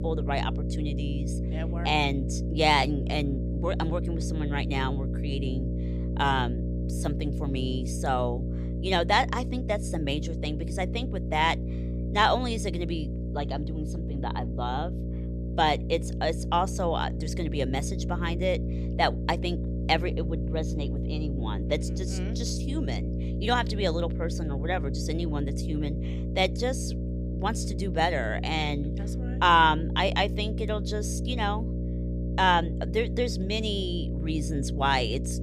the right opportunities Network. and yeah and, and we're, i'm working with someone right now and we're creating um, something for me so you know that i think that's the major thing because i think with that not only is it going to be like i'm doing something that i love but it's it's also uh, there's going to be a message behind it that i think Every, it would resonate with anyone that's mm-hmm. just just human. You don't have to be a little person or whatever. Just anyone that's human that just wants to do better. And that's right. Um, I I think it'll just you know um, there there's many reasons why it's